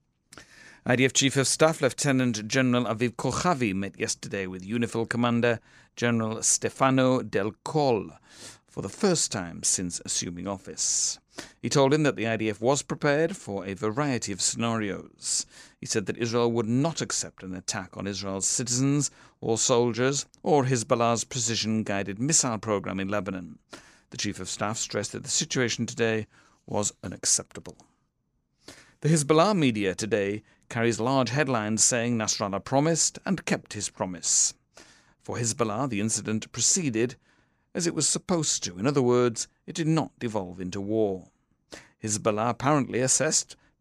idf chief of staff, lieutenant general aviv kochavi, met yesterday with unifil commander, general stefano del col for the first time since assuming office he told him that the idf was prepared for a variety of scenarios he said that israel would not accept an attack on israel's citizens or soldiers or hezbollah's precision guided missile program in lebanon the chief of staff stressed that the situation today was unacceptable the hezbollah media today carries large headlines saying nasrallah promised and kept his promise for hezbollah the incident proceeded as it was supposed to, in other words, it did not devolve into war. Hezbollah apparently assessed